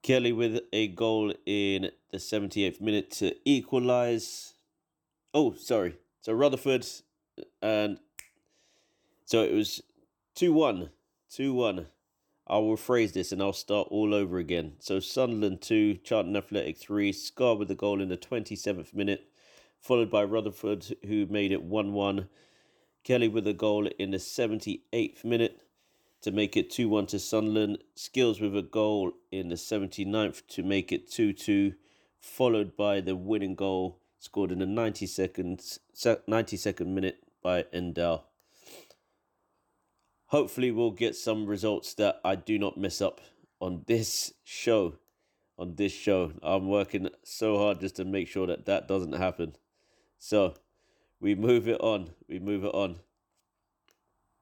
Kelly with a goal in the 78th minute to equalise. Oh, sorry. So Rutherford, and so it was 2 1. 2 1. I will phrase this and I'll start all over again. So Sunderland 2, Charlton Athletic 3, Scar with a goal in the 27th minute, followed by Rutherford who made it 1 1. Kelly with a goal in the 78th minute to make it 2-1 to Sunderland skills with a goal in the 79th to make it 2-2 followed by the winning goal scored in the 92nd 90 90 92nd minute by Endow Hopefully we'll get some results that I do not mess up on this show on this show I'm working so hard just to make sure that that doesn't happen So we move it on we move it on